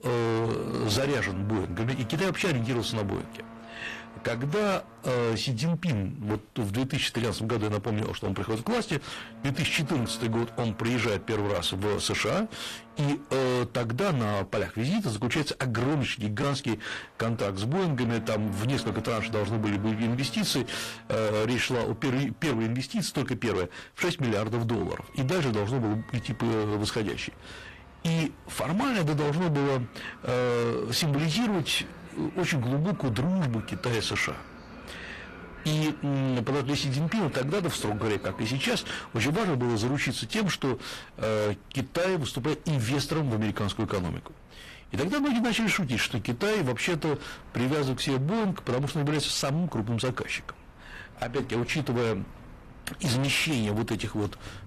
заряжен боингами и китай вообще ориентировался на боинге когда Сидинпин, вот в 2013 году я напомню, что он приходит в классе, 2014 год он приезжает первый раз в США, и тогда на полях визита заключается огромнейший гигантский контракт с Боингами. Там в несколько транш должны были быть инвестиции. Речь шла о первой инвестиции, только первая, в 6 миллиардов долларов. И дальше должно было идти типа восходящей. И формально это должно было символизировать очень глубокую дружбу Китая-США. И потому что для тогда, да, в строго говоря как и сейчас, очень важно было заручиться тем, что Китай выступает инвестором в американскую экономику. И тогда многие начали шутить, что Китай вообще-то привязывает к себе Боинг, потому что он является самым крупным заказчиком. Опять-таки, учитывая измещение вот этих вот